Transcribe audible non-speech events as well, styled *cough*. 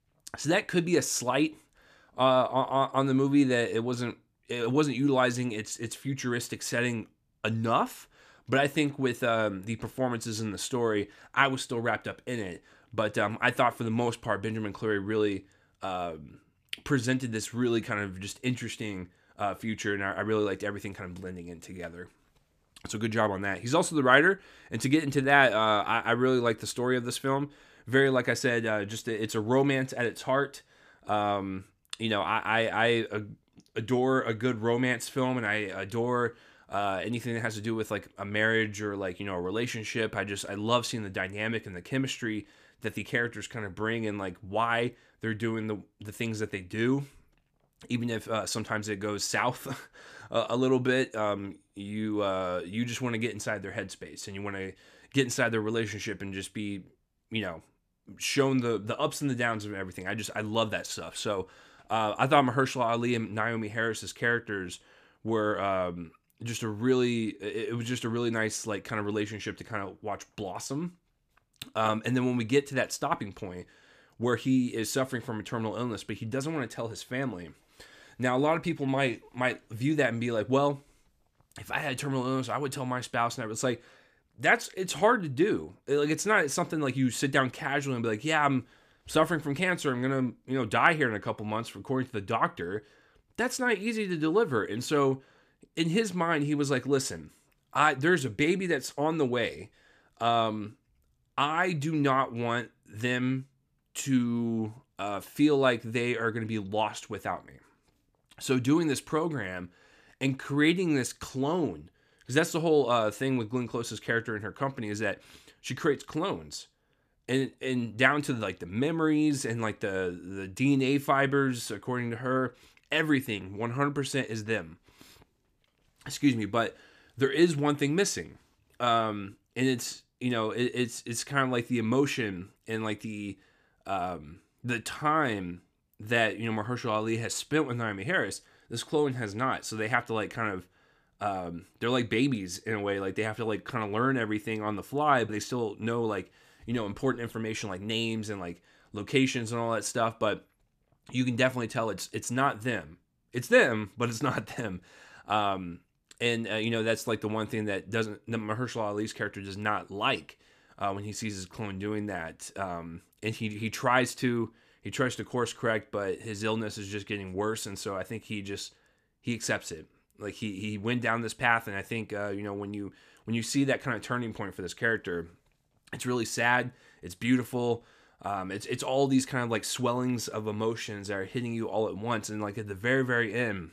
So that could be a slight. Uh, on the movie that it wasn't it wasn't utilizing its its futuristic setting enough but I think with um, the performances and the story I was still wrapped up in it but um, I thought for the most part Benjamin Cleary really uh, presented this really kind of just interesting uh, future and I really liked everything kind of blending in together so good job on that he's also the writer and to get into that uh, I, I really like the story of this film very like I said uh, just a, it's a romance at its heart um you know, I, I, I adore a good romance film, and I adore uh, anything that has to do with like a marriage or like you know a relationship. I just I love seeing the dynamic and the chemistry that the characters kind of bring, and like why they're doing the, the things that they do, even if uh, sometimes it goes south *laughs* a, a little bit. Um, you uh you just want to get inside their headspace, and you want to get inside their relationship, and just be, you know, shown the the ups and the downs of everything. I just I love that stuff. So. Uh, i thought mahershala ali and naomi harris's characters were um, just a really it was just a really nice like kind of relationship to kind of watch blossom um, and then when we get to that stopping point where he is suffering from a terminal illness but he doesn't want to tell his family now a lot of people might might view that and be like well if i had a terminal illness i would tell my spouse and i was like, that's it's hard to do like it's not something like you sit down casually and be like yeah i'm Suffering from cancer, I'm gonna, you know, die here in a couple months, according to the doctor. That's not easy to deliver, and so in his mind, he was like, "Listen, I there's a baby that's on the way. Um, I do not want them to uh, feel like they are gonna be lost without me. So doing this program and creating this clone, because that's the whole uh, thing with Glenn Close's character in her company, is that she creates clones." And, and down to the, like the memories and like the, the DNA fibers, according to her, everything one hundred percent is them. Excuse me, but there is one thing missing, um, and it's you know it, it's it's kind of like the emotion and like the um, the time that you know Mahershala Ali has spent with Naomi Harris, this clone has not. So they have to like kind of um, they're like babies in a way, like they have to like kind of learn everything on the fly, but they still know like you know, important information like names and like locations and all that stuff, but you can definitely tell it's it's not them. It's them, but it's not them. Um and uh, you know that's like the one thing that doesn't the Mahershall Ali's character does not like uh, when he sees his clone doing that. Um and he he tries to he tries to course correct but his illness is just getting worse and so I think he just he accepts it. Like he, he went down this path and I think uh you know when you when you see that kind of turning point for this character it's really sad. It's beautiful. Um, it's, it's all these kind of like swellings of emotions that are hitting you all at once. And like at the very very end,